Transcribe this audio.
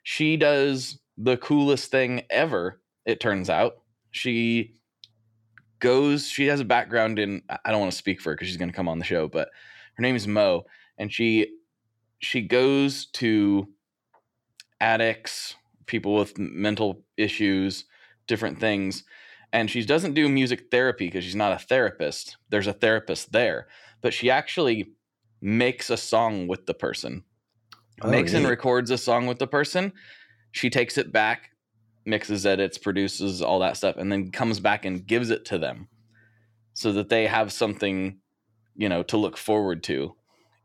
she does the coolest thing ever it turns out she goes she has a background in i don't want to speak for her because she's going to come on the show but her name is mo and she she goes to addicts people with mental issues different things and she doesn't do music therapy because she's not a therapist there's a therapist there but she actually makes a song with the person oh, makes yeah. and records a song with the person she takes it back Mixes, edits, produces all that stuff, and then comes back and gives it to them, so that they have something, you know, to look forward to,